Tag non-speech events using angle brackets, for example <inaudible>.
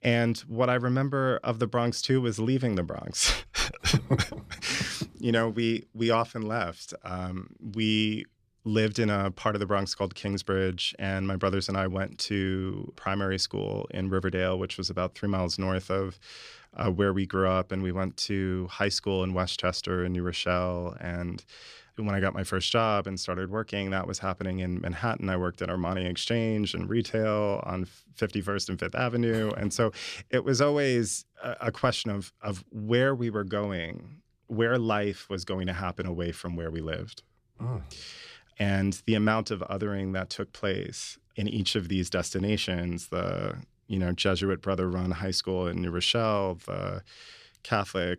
and what I remember of the Bronx too was leaving the Bronx. <laughs> <laughs> you know, we we often left. Um, we. Lived in a part of the Bronx called Kingsbridge, and my brothers and I went to primary school in Riverdale, which was about three miles north of uh, where we grew up. And we went to high school in Westchester in New Rochelle. And when I got my first job and started working, that was happening in Manhattan. I worked at Armani Exchange and retail on 51st and 5th Avenue. And so it was always a question of, of where we were going, where life was going to happen away from where we lived. Oh. And the amount of othering that took place in each of these destinations, the, you know, Jesuit Brother Run High School in New Rochelle, the